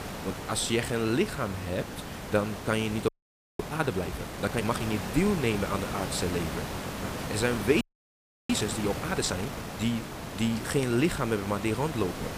Want als je geen lichaam hebt, dan kan je niet op aarde blijven. Dan kan je, mag je niet deelnemen aan het aardse leven. Nou, er zijn wezens die op aarde zijn, die, die geen lichaam hebben, maar die rondlopen.